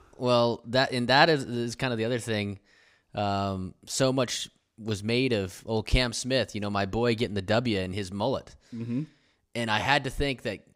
well that and that is, is kind of the other thing um so much was made of old camp Smith you know my boy getting the W and his mullet mm-hmm. and I had to think that